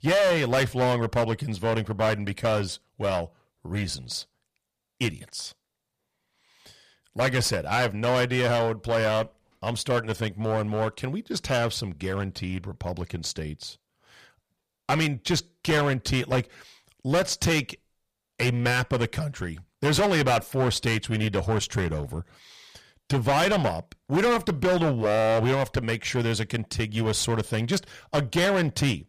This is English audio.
Yay, lifelong Republicans voting for Biden because, well, reasons. Idiots. Like I said, I have no idea how it would play out i'm starting to think more and more can we just have some guaranteed republican states i mean just guarantee like let's take a map of the country there's only about four states we need to horse trade over divide them up we don't have to build a wall we don't have to make sure there's a contiguous sort of thing just a guarantee